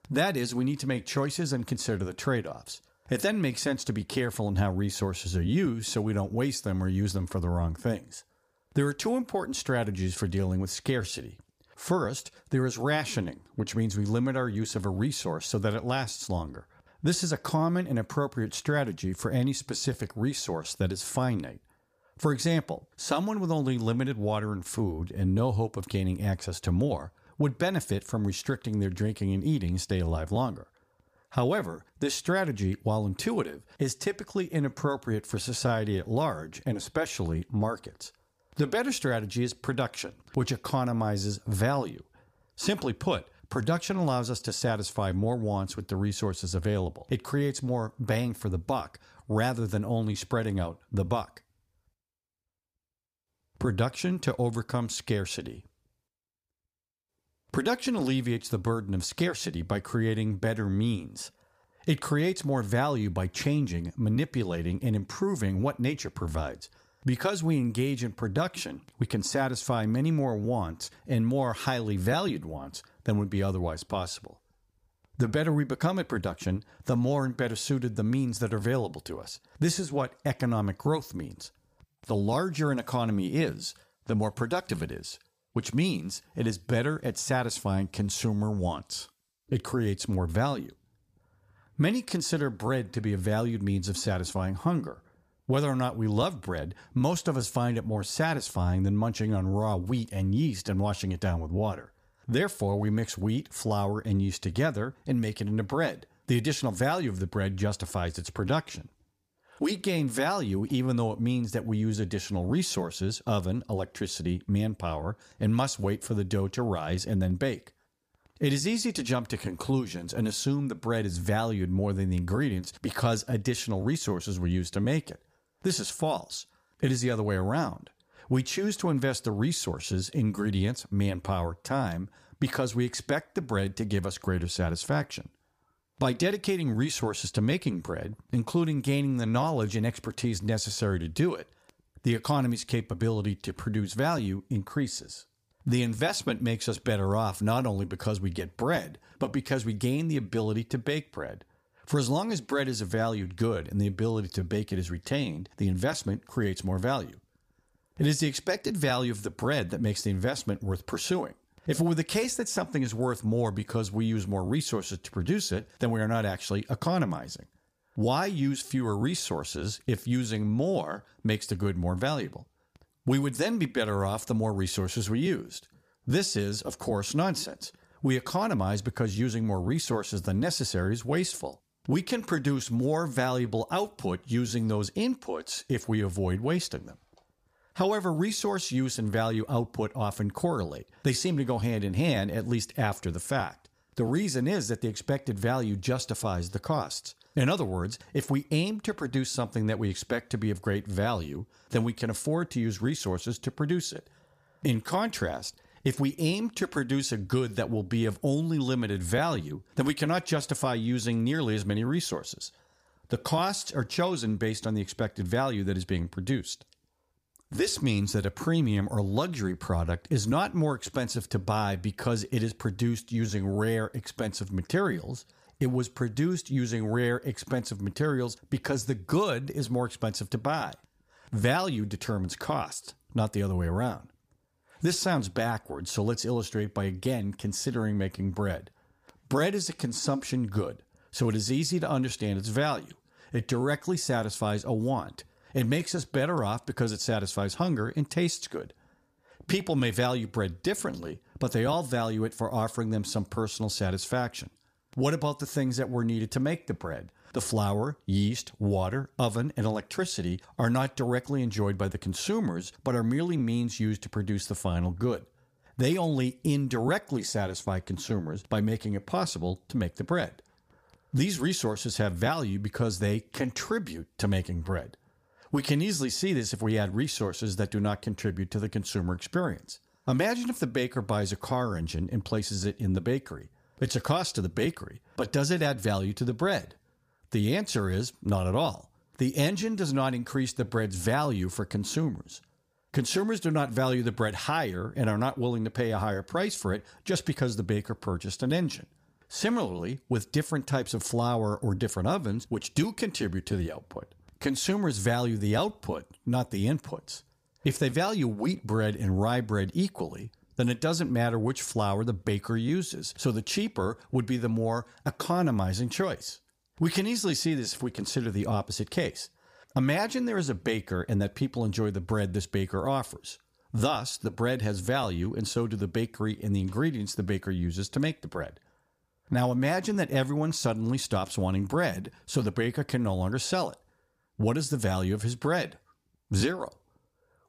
That is, we need to make choices and consider the trade offs. It then makes sense to be careful in how resources are used so we don't waste them or use them for the wrong things. There are two important strategies for dealing with scarcity. First, there is rationing, which means we limit our use of a resource so that it lasts longer. This is a common and appropriate strategy for any specific resource that is finite. For example, someone with only limited water and food and no hope of gaining access to more would benefit from restricting their drinking and eating stay alive longer. However, this strategy, while intuitive, is typically inappropriate for society at large and especially markets. The better strategy is production, which economizes value. Simply put, production allows us to satisfy more wants with the resources available. It creates more bang for the buck rather than only spreading out the buck. Production to overcome scarcity. Production alleviates the burden of scarcity by creating better means. It creates more value by changing, manipulating, and improving what nature provides. Because we engage in production, we can satisfy many more wants and more highly valued wants than would be otherwise possible. The better we become at production, the more and better suited the means that are available to us. This is what economic growth means. The larger an economy is, the more productive it is. Which means it is better at satisfying consumer wants. It creates more value. Many consider bread to be a valued means of satisfying hunger. Whether or not we love bread, most of us find it more satisfying than munching on raw wheat and yeast and washing it down with water. Therefore, we mix wheat, flour, and yeast together and make it into bread. The additional value of the bread justifies its production we gain value even though it means that we use additional resources oven, electricity, manpower, and must wait for the dough to rise and then bake. it is easy to jump to conclusions and assume that bread is valued more than the ingredients because additional resources were used to make it. this is false. it is the other way around. we choose to invest the resources, ingredients, manpower, time because we expect the bread to give us greater satisfaction. By dedicating resources to making bread, including gaining the knowledge and expertise necessary to do it, the economy's capability to produce value increases. The investment makes us better off not only because we get bread, but because we gain the ability to bake bread. For as long as bread is a valued good and the ability to bake it is retained, the investment creates more value. It is the expected value of the bread that makes the investment worth pursuing. If it were the case that something is worth more because we use more resources to produce it, then we are not actually economizing. Why use fewer resources if using more makes the good more valuable? We would then be better off the more resources we used. This is, of course, nonsense. We economize because using more resources than necessary is wasteful. We can produce more valuable output using those inputs if we avoid wasting them. However, resource use and value output often correlate. They seem to go hand in hand, at least after the fact. The reason is that the expected value justifies the costs. In other words, if we aim to produce something that we expect to be of great value, then we can afford to use resources to produce it. In contrast, if we aim to produce a good that will be of only limited value, then we cannot justify using nearly as many resources. The costs are chosen based on the expected value that is being produced. This means that a premium or luxury product is not more expensive to buy because it is produced using rare expensive materials. It was produced using rare expensive materials because the good is more expensive to buy. Value determines cost, not the other way around. This sounds backwards, so let's illustrate by again considering making bread. Bread is a consumption good, so it is easy to understand its value. It directly satisfies a want. It makes us better off because it satisfies hunger and tastes good. People may value bread differently, but they all value it for offering them some personal satisfaction. What about the things that were needed to make the bread? The flour, yeast, water, oven, and electricity are not directly enjoyed by the consumers, but are merely means used to produce the final good. They only indirectly satisfy consumers by making it possible to make the bread. These resources have value because they contribute to making bread. We can easily see this if we add resources that do not contribute to the consumer experience. Imagine if the baker buys a car engine and places it in the bakery. It's a cost to the bakery, but does it add value to the bread? The answer is not at all. The engine does not increase the bread's value for consumers. Consumers do not value the bread higher and are not willing to pay a higher price for it just because the baker purchased an engine. Similarly, with different types of flour or different ovens, which do contribute to the output. Consumers value the output, not the inputs. If they value wheat bread and rye bread equally, then it doesn't matter which flour the baker uses, so the cheaper would be the more economizing choice. We can easily see this if we consider the opposite case. Imagine there is a baker and that people enjoy the bread this baker offers. Thus, the bread has value, and so do the bakery and the ingredients the baker uses to make the bread. Now, imagine that everyone suddenly stops wanting bread, so the baker can no longer sell it. What is the value of his bread? Zero.